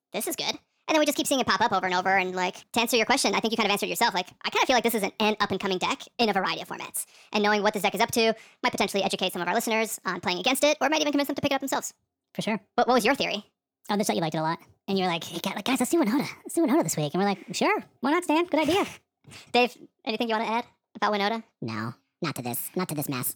this is good." And then we just keep seeing it pop up over and over. And, like, to answer your question, I think you kind of answered yourself. Like, I kind of feel like this is an up and coming deck in a variety of formats. And knowing what this deck is up to might potentially educate some of our listeners on playing against it or might even convince them to pick it up themselves. For sure. What, what was your theory? Oh, this thought you liked it a lot. And you were like, hey, guys, let's do Winota. Let's do Winota this week. And we're like, sure. Why not, Stan? Good idea. Dave, anything you want to add? About Winota? No, not to this, not to this mess.